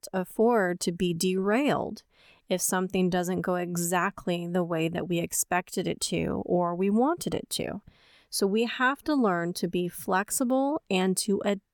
afford to be derailed if something doesn't go exactly the way that we expected it to or we wanted it to. So, we have to learn to be flexible and to